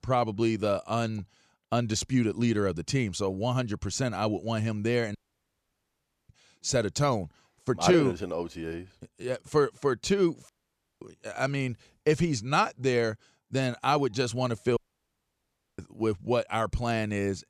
probably the un, undisputed leader of the team. So, one hundred percent, I would want him there, and set a tone for my two. To OTAs, yeah, for for two for I mean, if he's not there then I would just want to feel with with what our plan is